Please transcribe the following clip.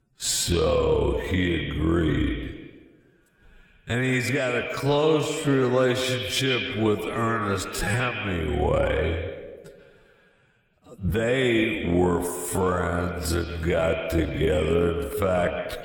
so he agreed. and he's got a close relationship with ernest hemingway they were friends and got together in fact